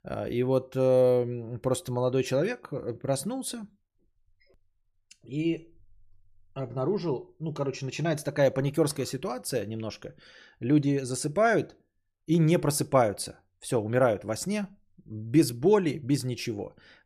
И вот просто молодой человек проснулся и обнаружил, ну, короче, начинается такая паникерская ситуация немножко. Люди засыпают и не просыпаются. Все, умирают во сне без боли, без ничего